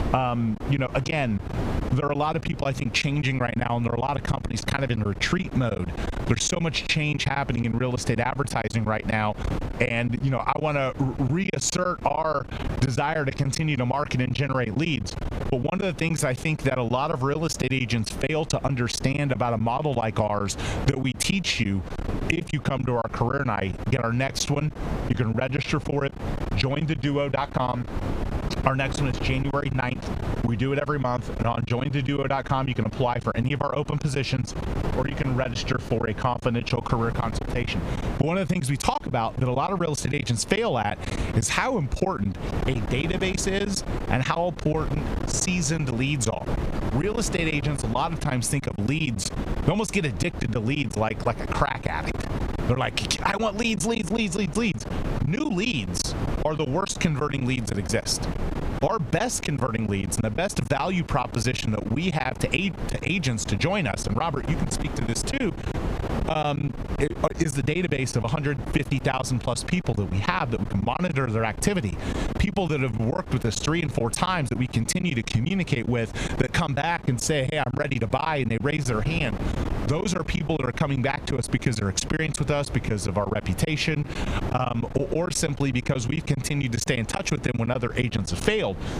Um, you know, again, there are a lot of people I think changing right now, and there are a lot of companies kind of in retreat mode. There's so much change happening in real estate advertising right now and you know i want to reassert our desire to continue to market and generate leads but one of the things i think that a lot of real estate agents fail to understand about a model like ours that we teach you if you come to our career night get our next one you can register for it jointheduo.com our next one is january 9th we do it every month and on jointheduo.com you can apply for any of our open positions or you can register for a confidential career consultation. But one of the things we talk about that a lot of real estate agents fail at is how important a database is and how important seasoned leads are. Real estate agents a lot of times think of leads, they almost get addicted to leads like like a crack addict. They're like I want leads, leads, leads, leads, leads, new leads are the worst converting leads that exist. Our best converting leads and the best value proposition that we have to aid, to agents to join us and Robert you can speak to this too um, is the database of 150 thousand plus people that we have that we can monitor their activity people that have worked with us three and four times that we continue to communicate with that come back and say hey I'm ready to buy and they raise their hand those are people that are coming back to us because they're experienced with us because of our reputation um, or, or simply because we've continued to stay in touch with them when other agents have failed